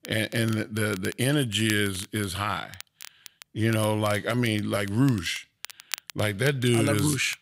and, and the the energy is is high. You know, like I mean, like Rouge, like that dude is Rouge.